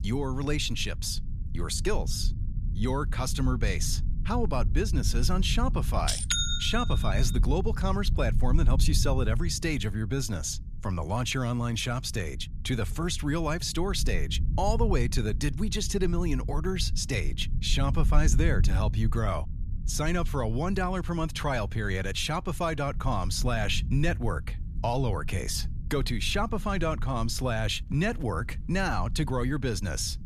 Your relationships, your skills, your customer base. How about businesses on Shopify? Shopify is the global commerce platform that helps you sell at every stage of your business from the launch your online shop stage to the first real-life store stage all the way to the did we just hit a million orders stage shopify's there to help you grow sign up for a $1 per month trial period at shopify.com slash network all lowercase go to shopify.com slash network now to grow your business